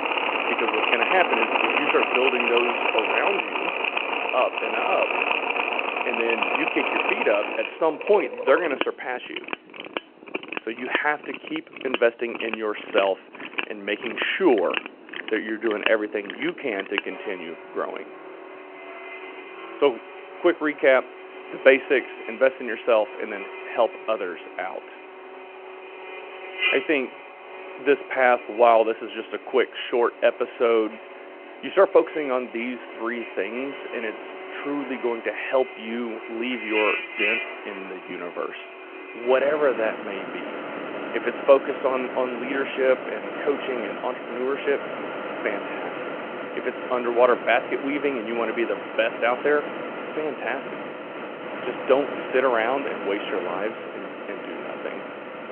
because what's going to happen is if you start building those around you up and up, and then you kick your feet up, at some point, they're going to surpass you. So you have to keep investing in yourself and making sure that you're doing everything you can to continue growing. So, quick recap. The basics, invest in yourself, and then help others out. I think this path, while this is just a quick, short episode, you start focusing on these three things, and it's truly going to help you leave your dent in the universe, whatever that may be. If it's focused on, on leadership and coaching and entrepreneurship, fantastic. If it's underwater basket weaving and you want to be the best out there, fantastic. Just don't sit around and waste your lives and, and do nothing.